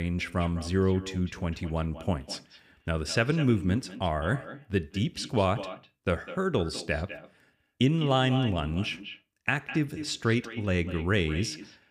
from 0 to 21 points. Now, the seven movements are the deep squat, the hurdle step, inline lunge, active straight leg raise,